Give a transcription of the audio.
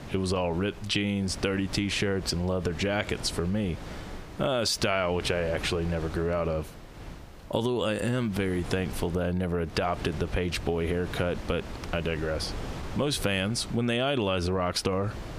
it was all ripped jeans, dirty t shirts, and leather jackets for me a style which I actually never grew out of. Although I am very thankful that I never adopted the Page Boy haircut, but I digress. Most fans, when they idolize a rock star,